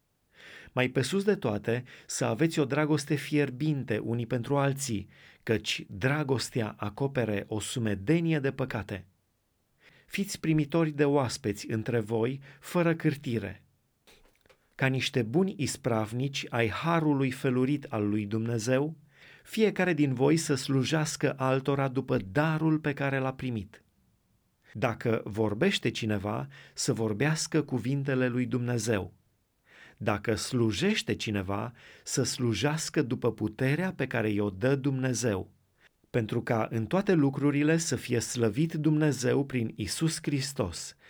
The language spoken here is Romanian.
Mai pe sus de toate, să aveți o dragoste fierbinte unii pentru alții, căci dragostea acopere o sumedenie de păcate fiți primitori de oaspeți între voi, fără cârtire. Ca niște buni ispravnici ai harului felurit al lui Dumnezeu, fiecare din voi să slujească altora după darul pe care l-a primit. Dacă vorbește cineva, să vorbească cuvintele lui Dumnezeu. Dacă slujește cineva, să slujească după puterea pe care i-o dă Dumnezeu pentru ca în toate lucrurile să fie slăvit Dumnezeu prin Isus Hristos,